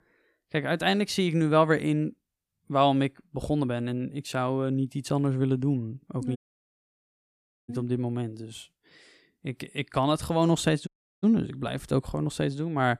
Kijk, uiteindelijk zie ik nu wel weer in waarom ik begonnen ben. En ik zou uh, niet iets anders willen doen. Ook nee. niet op dit moment. Dus ik, ik kan het gewoon nog steeds doen. Dus ik blijf het ook gewoon nog steeds doen. Maar